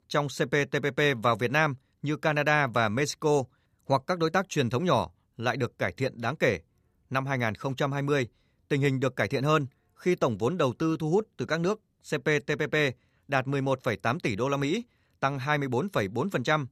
trong CPTPP vào Việt Nam như Canada và Mexico hoặc các đối tác truyền thống nhỏ lại được cải thiện đáng kể. Năm 2020, tình hình được cải thiện hơn khi tổng vốn đầu tư thu hút từ các nước CPTPP đạt 11,8 tỷ đô la Mỹ, tăng